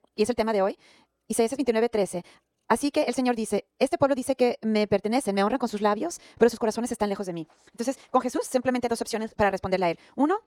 y es el tema de hoy. Y es 29, 13. Así que el Señor dice, este pueblo dice que me pertenecen, me honran con sus labios, pero sus corazones están lejos de mí. Entonces, con Jesús simplemente dos opciones para responderle a él. Uno